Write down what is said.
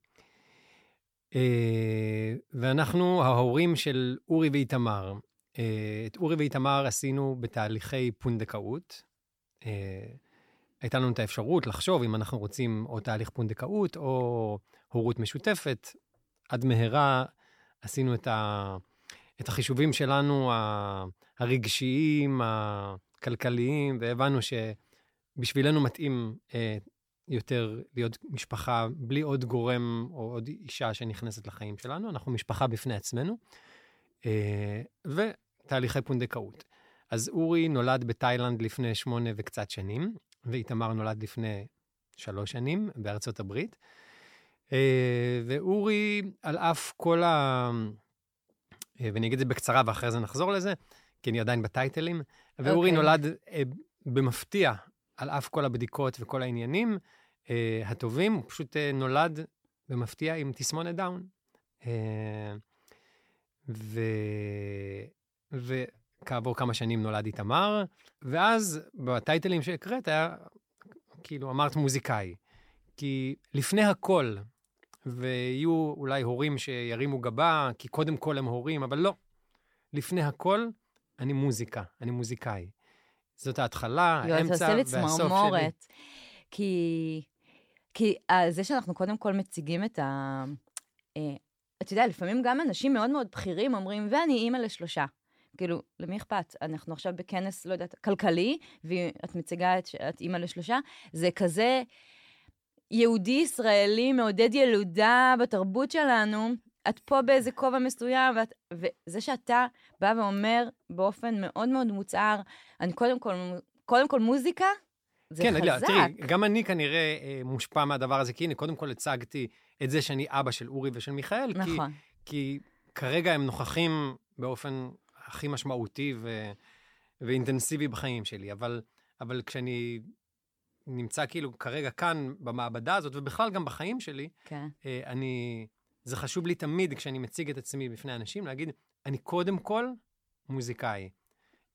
Uh, ואנחנו ההורים של אורי ואיתמר. Uh, את אורי ואיתמר עשינו בתהליכי פונדקאות. Uh, הייתה לנו את האפשרות לחשוב אם אנחנו רוצים או תהליך פונדקאות או הורות משותפת. עד מהרה עשינו את, ה... את החישובים שלנו, ה... הרגשיים, הכלכליים, והבנו שבשבילנו מתאים... Uh, יותר להיות משפחה בלי עוד גורם או עוד אישה שנכנסת לחיים שלנו, אנחנו משפחה בפני עצמנו. ותהליכי פונדקאות. אז אורי נולד בתאילנד לפני שמונה וקצת שנים, ואיתמר נולד לפני שלוש שנים בארצות הברית. ואורי, על אף כל ה... ואני אגיד את זה בקצרה ואחרי זה נחזור לזה, כי אני עדיין בטייטלים, okay. ואורי נולד במפתיע. על אף כל הבדיקות וכל העניינים אה, הטובים, הוא פשוט אה, נולד במפתיע עם תסמונת דאון. אה, וכעבור ו- כמה שנים נולד איתמר, ואז בטייטלים שהקראת, כאילו אמרת מוזיקאי. כי לפני הכל, ויהיו אולי הורים שירימו גבה, כי קודם כל הם הורים, אבל לא, לפני הכל, אני מוזיקה, אני מוזיקאי. זאת ההתחלה, האמצע והסוף שלי. לא, עושה לי צמרמורת. כי זה שאנחנו קודם כול מציגים את ה... אתה יודע, לפעמים גם אנשים מאוד מאוד בכירים אומרים, ואני אימא לשלושה. כאילו, למי אכפת? אנחנו עכשיו בכנס, לא יודעת, כלכלי, ואת מציגה את שאת אימא לשלושה. זה כזה יהודי-ישראלי מעודד ילודה בתרבות שלנו. את פה באיזה כובע מסוים, ואת, וזה שאתה בא ואומר באופן מאוד מאוד מוצהר, אני קודם כל, קודם כל מוזיקה, זה כן, חזק. כן, תראי, גם אני כנראה אה, מושפע מהדבר הזה, כי הנה, קודם כל הצגתי את זה שאני אבא של אורי ושל מיכאל, נכון. כי, כי כרגע הם נוכחים באופן הכי משמעותי ו, ואינטנסיבי בחיים שלי, אבל, אבל כשאני נמצא כאילו כרגע כאן במעבדה הזאת, ובכלל גם בחיים שלי, כן. אה, אני... זה חשוב לי תמיד, כשאני מציג את עצמי בפני אנשים, להגיד, אני קודם כל מוזיקאי.